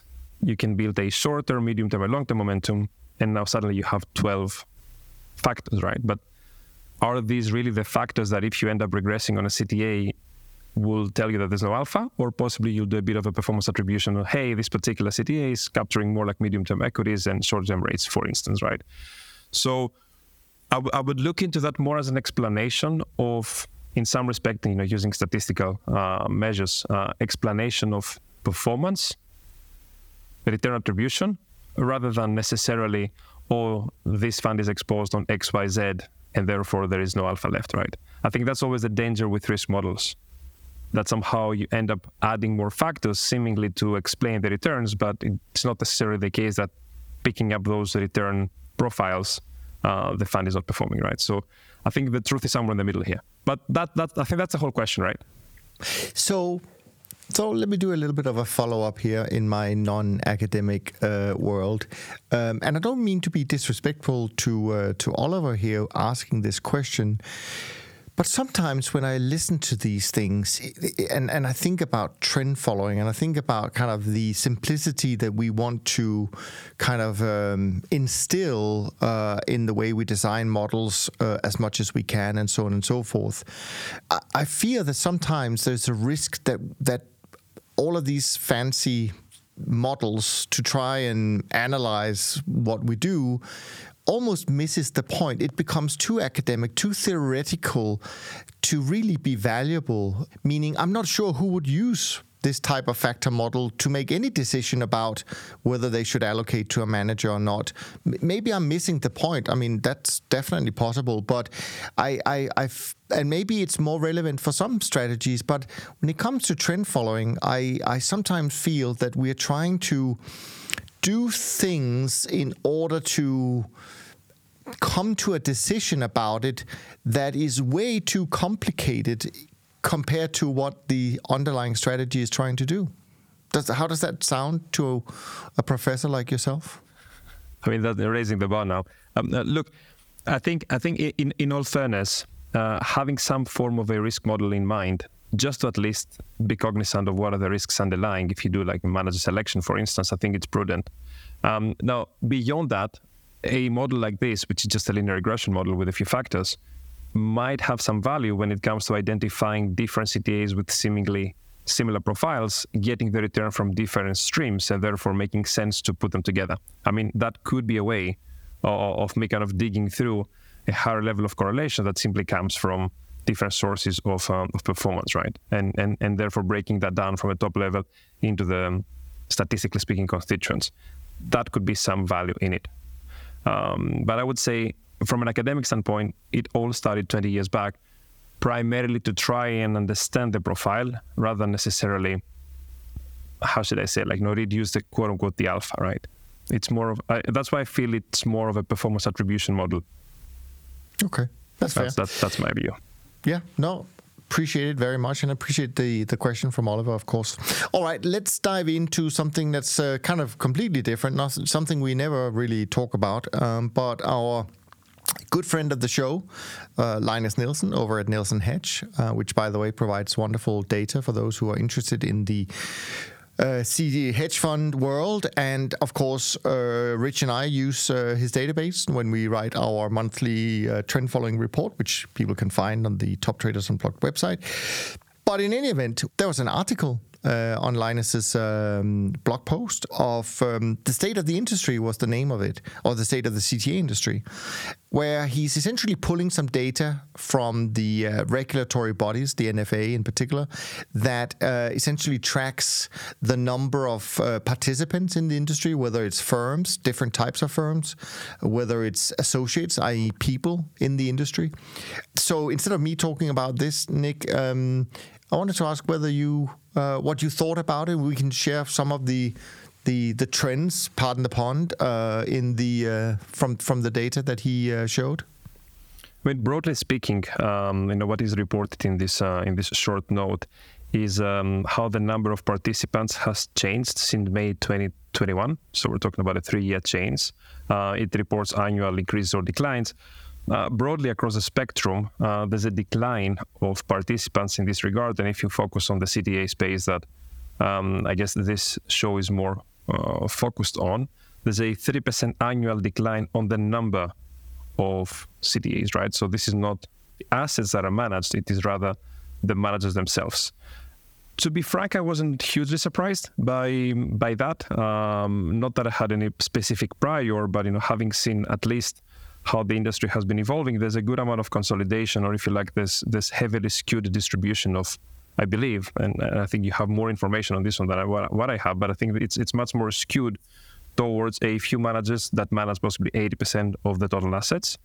You can build a shorter, medium-term, or long-term momentum and now suddenly you have 12 factors right but are these really the factors that if you end up regressing on a cta will tell you that there's no alpha or possibly you'll do a bit of a performance attribution of hey this particular cta is capturing more like medium term equities and short term rates for instance right so I, w- I would look into that more as an explanation of in some respect you know, using statistical uh, measures uh, explanation of performance return attribution rather than necessarily oh this fund is exposed on XYZ and therefore there is no alpha left, right? I think that's always the danger with risk models. That somehow you end up adding more factors seemingly to explain the returns, but it's not necessarily the case that picking up those return profiles, uh, the fund is not performing right. So I think the truth is somewhere in the middle here. But that that I think that's the whole question, right? So so let me do a little bit of a follow up here in my non-academic uh, world, um, and I don't mean to be disrespectful to uh, to Oliver here asking this question, but sometimes when I listen to these things and and I think about trend following and I think about kind of the simplicity that we want to kind of um, instill uh, in the way we design models uh, as much as we can and so on and so forth, I, I fear that sometimes there's a risk that that all of these fancy models to try and analyze what we do almost misses the point it becomes too academic too theoretical to really be valuable meaning i'm not sure who would use this type of factor model to make any decision about whether they should allocate to a manager or not maybe i'm missing the point i mean that's definitely possible but i i i've and maybe it's more relevant for some strategies, but when it comes to trend following, i, I sometimes feel that we're trying to do things in order to come to a decision about it that is way too complicated compared to what the underlying strategy is trying to do. Does, how does that sound to a professor like yourself? i mean, they're raising the bar now. Um, look, i think, I think in, in all fairness, uh, having some form of a risk model in mind, just to at least be cognizant of what are the risks underlying, if you do like manager selection, for instance, I think it's prudent. Um, now, beyond that, a model like this, which is just a linear regression model with a few factors, might have some value when it comes to identifying different CTAs with seemingly similar profiles, getting the return from different streams, and therefore making sense to put them together. I mean, that could be a way of, of me kind of digging through a higher level of correlation that simply comes from different sources of, um, of performance right and, and, and therefore breaking that down from a top level into the statistically speaking constituents that could be some value in it um, but i would say from an academic standpoint it all started 20 years back primarily to try and understand the profile rather than necessarily how should i say like no reduce the quote unquote the alpha right it's more of uh, that's why i feel it's more of a performance attribution model Okay, that's that's, fair. that's that's my view. Yeah, no, appreciate it very much, and appreciate the the question from Oliver, of course. All right, let's dive into something that's uh, kind of completely different, not something we never really talk about. Um, but our good friend of the show, uh, Linus Nielsen, over at Nielsen Hedge, uh, which by the way provides wonderful data for those who are interested in the. CD uh, hedge fund world. And of course, uh, Rich and I use uh, his database when we write our monthly uh, trend following report, which people can find on the Top Traders Unblocked website. But in any event, there was an article uh, on Linus's um, blog post of um, the state of the industry, was the name of it, or the state of the CTA industry, where he's essentially pulling some data. From the uh, regulatory bodies, the NFA in particular, that uh, essentially tracks the number of uh, participants in the industry, whether it's firms, different types of firms, whether it's associates, i.e., people in the industry. So instead of me talking about this, Nick, um, I wanted to ask whether you uh, what you thought about it. We can share some of the the, the trends, pardon the pond, uh, in the uh, from from the data that he uh, showed. When broadly speaking, um, you know, what is reported in this, uh, in this short note is um, how the number of participants has changed since May 2021, so we're talking about a three year change. Uh, it reports annual increases or declines. Uh, broadly across the spectrum, uh, there's a decline of participants in this regard. And if you focus on the CTA space that um, I guess this show is more uh, focused on, there's a 30% annual decline on the number of CTAs, right? So this is not assets that are managed, it is rather the managers themselves. To be frank, I wasn't hugely surprised by, by that. Um, not that I had any specific prior, but you know, having seen at least how the industry has been evolving, there's a good amount of consolidation, or if you like this, this heavily skewed distribution of, I believe, and I think you have more information on this one than I, what I have, but I think it's, it's much more skewed towards a few managers that manage possibly 80% of the total assets.